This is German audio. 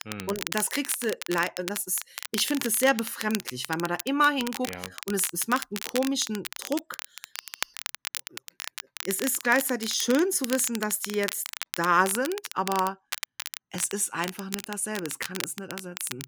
Und das kriegst du, das ist, ich finde das sehr befremdlich, weil man da immer hinguckt ja. und es, es macht einen komischen Druck. Es ist gleichzeitig schön zu wissen, dass die jetzt, da sind aber es ist einfach nicht dasselbe, es kann es nicht ersetzen.